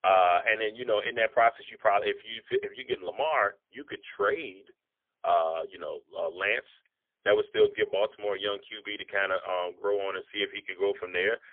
uh and then you know in that process you probably if you if you're getting Lamar you could trade uh you know uh, Lance that would still give Baltimore a young QB to kind of um grow on and see if he could go from there